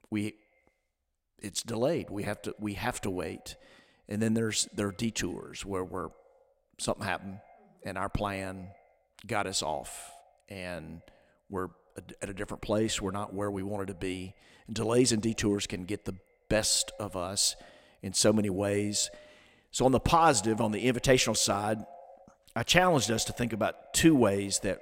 we it's delayed. We have to we have to wait. And then there's there are detours where we're something happened and our plan got us off and we're At a different place. We're not where we wanted to be. Delays and detours can get the best of us in so many ways. So, on the positive, on the invitational side, I challenged us to think about two ways that